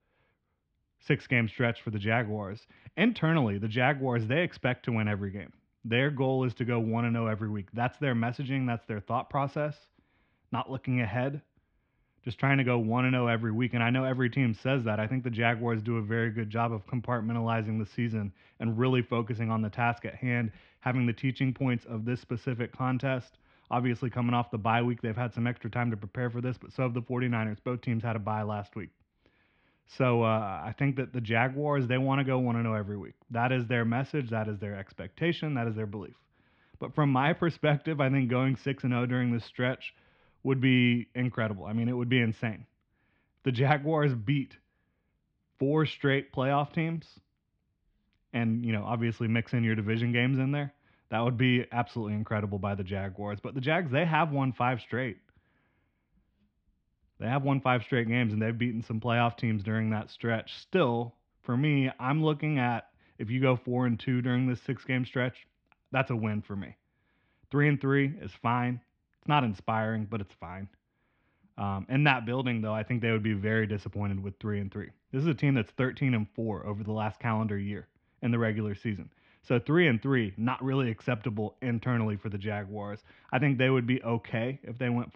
Six game stretch for the Jaguars. Internally, the Jaguars, they expect to win every game. Their goal is to go 1 0 every week. That's their messaging. That's their thought process. Not looking ahead, just trying to go 1 0 every week. And I know every team says that. I think the Jaguars do a very good job of compartmentalizing the season and really focusing on the task at hand, having the teaching points of this specific contest. Obviously, coming off the bye week, they've had some extra time to prepare for this, but so have the 49ers. Both teams had a bye last week. So uh, I think that the Jaguars they want to go one and zero every week. That is their message. That is their expectation. That is their belief. But from my perspective, I think going six and zero during this stretch would be incredible. I mean, it would be insane. The Jaguars beat four straight playoff teams, and you know, obviously mix in your division games in there. That would be absolutely incredible by the Jaguars. But the Jags they have won five straight. They have won five straight games and they've beaten some playoff teams during that stretch. Still, for me, I'm looking at if you go four and two during this six game stretch, that's a win for me. Three and three is fine. It's not inspiring, but it's fine. Um, In that building, though, I think they would be very disappointed with three and three. This is a team that's 13 and four over the last calendar year in the regular season so three and three not really acceptable internally for the jaguars i think they would be okay if they went